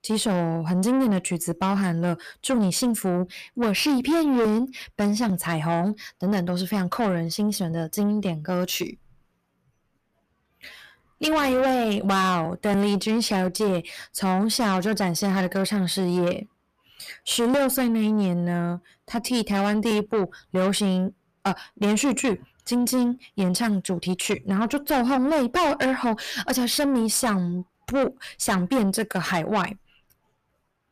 几首很经典的曲子，包含了《祝你幸福》《我是一片云》《奔向彩虹》等等，都是非常扣人心弦的经典歌曲。另外一位，哇哦，邓丽君小姐从小就展现她的歌唱事业，十六岁那一年呢。他替台湾第一部流行呃连续剧《晶晶》演唱主题曲，然后就走红，泪爆而红，而且声明想不想变这个海外